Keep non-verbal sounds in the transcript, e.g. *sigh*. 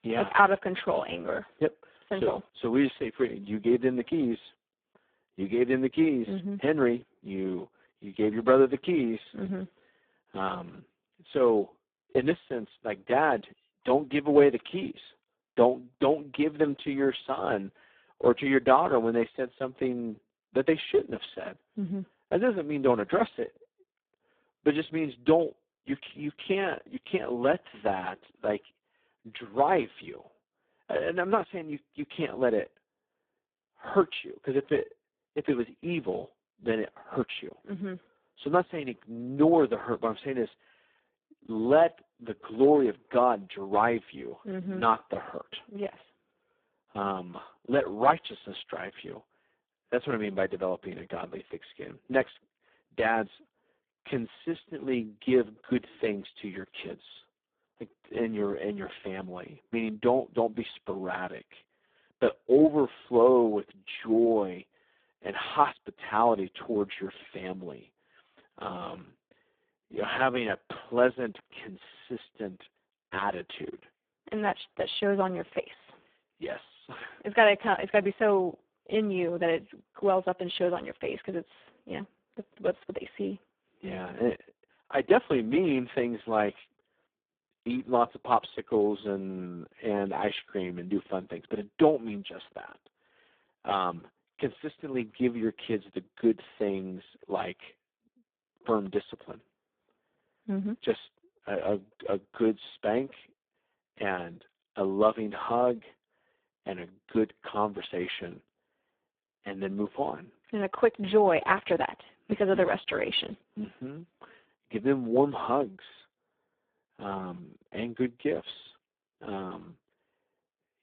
yeah like out of control anger yep Sinful. so so we just say free you gave them the keys you gave them the keys mm-hmm. henry you you gave your brother the keys mm-hmm. um so in this sense like dad don't give away the keys don't don't give them to your son or to your daughter when they said something that they shouldn't have said mm-hmm. that doesn't mean don't address it but it just means don't you, you can't you can't let that like drive you, and I'm not saying you you can't let it hurt you because if it if it was evil then it hurts you. Mm-hmm. So I'm not saying ignore the hurt. What I'm saying is let the glory of God drive you, mm-hmm. not the hurt. Yes. Um. Let righteousness drive you. That's what I mean by developing a godly thick skin. Next, Dad's consistently give good things to your kids like in your and your family meaning don't don't be sporadic but overflow with joy and hospitality towards your family um, you know having a pleasant consistent attitude and that sh- that shows on your face yes *laughs* it's got to it's got to be so in you that it wells up and shows on your face because it's yeah that's what they see yeah, I definitely mean things like eat lots of popsicles and, and ice cream and do fun things, but it don't mean just that. Um, consistently give your kids the good things like firm discipline, mm-hmm. just a, a, a good spank, and a loving hug, and a good conversation. And then move on. And a quick joy after that because mm-hmm. of the restoration. Mm-hmm. Give them warm hugs um, and good gifts. Um,